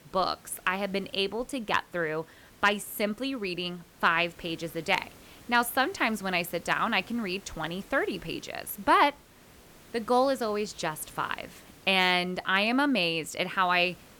books I have been able to get through by simply reading five pages a day. Now, sometimes when I sit down, I can read 20, 30 pages, but the goal is always just five. And I am amazed at how I